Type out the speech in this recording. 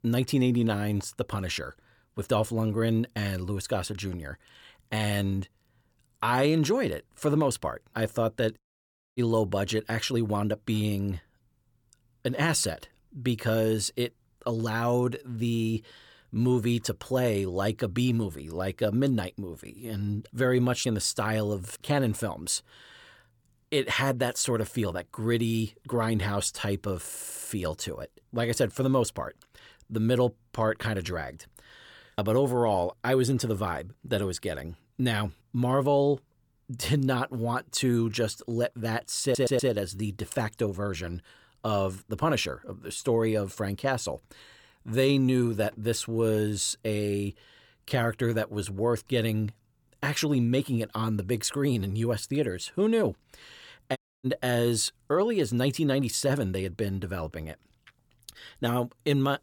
1989's The Punisher with Dolph Lundgren and Louis Gossett Jr. And I enjoyed it for the most part. I thought that very low budget actually wound up being an asset because it allowed the Movie to play like a B movie, like a midnight movie, and very much in the style of canon films. It had that sort of feel, that gritty grindhouse type of feel to it. Like I said, for the most part, the middle part kind of dragged. Uh, but overall, I was into the vibe that it was getting. Now, Marvel did not want to just let that sit as the de facto version of The Punisher, of the story of Frank Castle. They knew that this was a character that was worth getting, actually making it on the big screen in US theaters. Who knew? And as early as 1997, they had been developing it. Now, in my,